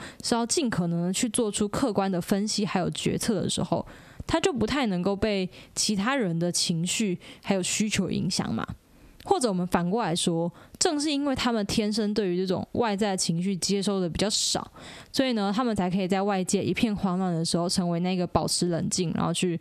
是要尽可能的去做出客观的分析还有决策的时候，他就不太能够被其他人的情绪还有需求影响嘛？或者我们反过来说，正是因为他们天生对于这种外在情绪接收的比较少，所以呢，他们才可以在外界一片慌乱的时候，成为那个保持冷静然后去